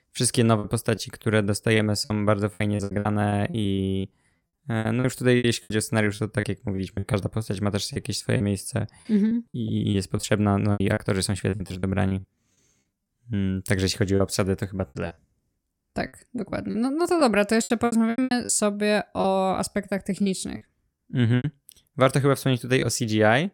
wszystkie nowe postaci, które dostajemy, są bardzo fajnie zagrane, i no już tutaj, jeśli chodzi o scenariusz, to tak jak mówiliśmy, każda postać ma też jakieś swoje miejsce mhm. i, i jest potrzebna, no i aktorzy są świetnie też dobrani. Także, jeśli chodzi o obsady, to chyba tyle. Tak, dokładnie. No, no to dobra, to jeszcze porozmawiamy sobie o aspektach technicznych. Mhm. Warto chyba wspomnieć tutaj o CGI.